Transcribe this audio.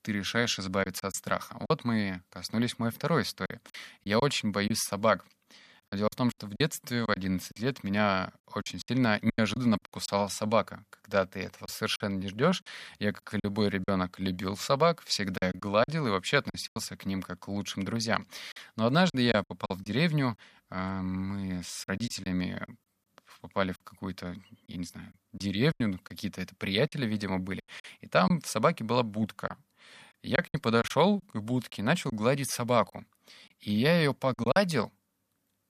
ты решаешь избавиться от страха. Вот мы коснулись моей второй истории. Я очень боюсь собак. А дело в том, что в детстве, в 11 лет, меня очень сильно неожиданно покусала собака. Когда ты этого совершенно не ждешь, я, как и любой ребенок, любил собак, всегда их гладил и вообще относился к ним как к лучшим друзьям. Но однажды я попал в деревню, мы с родителями попали в какую-то, я не знаю, деревню, какие-то это приятели, видимо, были, и там в собаке была будка. Я к ней подошел к будке, начал гладить собаку. И я ее погладил,